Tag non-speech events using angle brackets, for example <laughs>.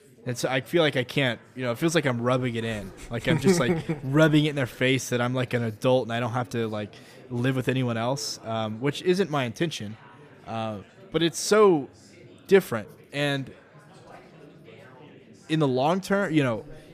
And so I feel like I can't, you know, it feels like I'm rubbing it in. Like I'm just like <laughs> rubbing it in their face that I'm like an adult and I don't have to like live with anyone else. Um, which isn't my intention. Uh but it's so different, and in the long term, you know,